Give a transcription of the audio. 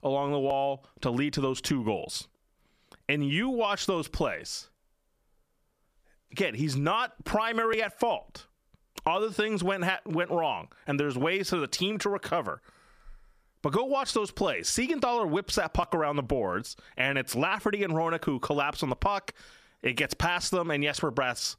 Along the wall to lead to those two goals, and you watch those plays. Again, he's not primary at fault. Other things went ha- went wrong, and there's ways for the team to recover. But go watch those plays. Siegenthaler whips that puck around the boards, and it's Lafferty and Ronick who collapse on the puck. It gets past them, and Jesper breaths